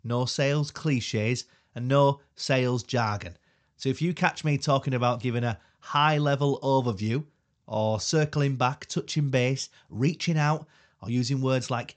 no sales cliches and no sales jargon so if you catch me talking about giving a high level overview, or circling back, touching base, reaching out, or using words like